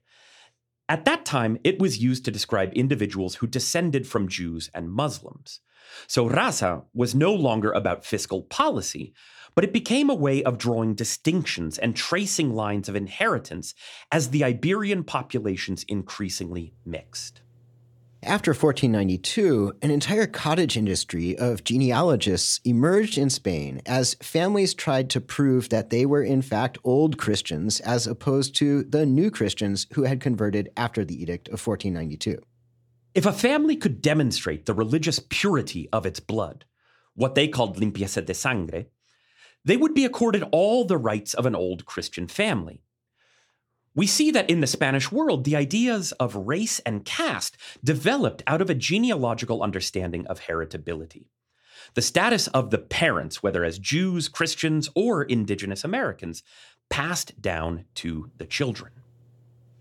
at that time it was used to describe individuals who descended from jews and muslims so raza was no longer about fiscal policy but it became a way of drawing distinctions and tracing lines of inheritance as the iberian populations increasingly mixed after 1492, an entire cottage industry of genealogists emerged in Spain as families tried to prove that they were, in fact, old Christians as opposed to the new Christians who had converted after the Edict of 1492. If a family could demonstrate the religious purity of its blood, what they called limpieza de sangre, they would be accorded all the rights of an old Christian family. We see that in the Spanish world, the ideas of race and caste developed out of a genealogical understanding of heritability. The status of the parents, whether as Jews, Christians, or indigenous Americans, passed down to the children.